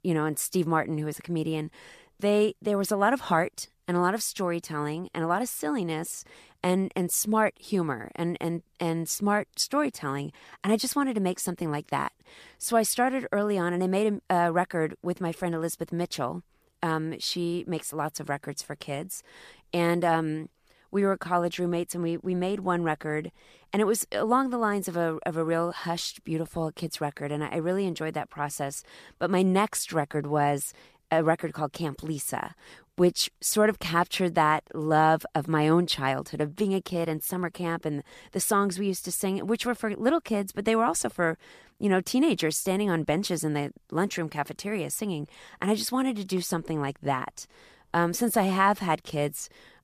you know, and Steve Martin, who was a comedian, they there was a lot of heart and a lot of storytelling and a lot of silliness and and smart humor and and and smart storytelling. And I just wanted to make something like that, so I started early on and I made a record with my friend Elizabeth Mitchell. Um, she makes lots of records for kids, and um, we were college roommates, and we we made one record, and it was along the lines of a of a real hushed, beautiful kids record, and I, I really enjoyed that process. But my next record was a record called camp lisa which sort of captured that love of my own childhood of being a kid and summer camp and the songs we used to sing which were for little kids but they were also for you know teenagers standing on benches in the lunchroom cafeteria singing and i just wanted to do something like that um, since i have had kids